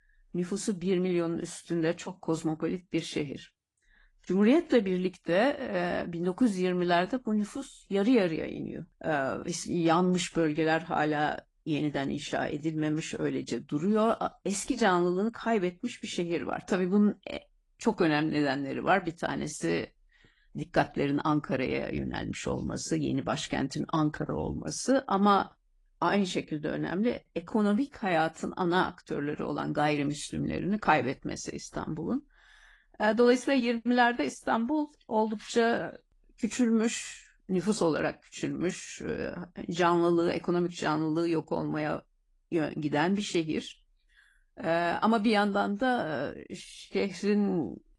nüfusu 1 milyonun üstünde çok kozmopolit bir şehir. Cumhuriyetle birlikte 1920'lerde bu nüfus yarı yarıya iniyor. Yanmış bölgeler hala yeniden inşa edilmemiş öylece duruyor. Eski canlılığını kaybetmiş bir şehir var. Tabii bunun çok önemli nedenleri var. Bir tanesi dikkatlerin Ankara'ya yönelmiş olması, yeni başkentin Ankara olması ama aynı şekilde önemli ekonomik hayatın ana aktörleri olan gayrimüslimlerini kaybetmesi İstanbul'un Dolayısıyla 20'lerde İstanbul oldukça küçülmüş, nüfus olarak küçülmüş, canlılığı, ekonomik canlılığı yok olmaya giden bir şehir. Ama bir yandan da şehrin